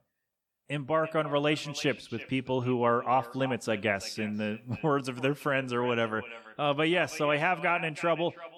embark on relationships with people who are off limits, I guess, in the words of their friends or whatever. Uh, but yes, yeah, so I have gotten in trouble.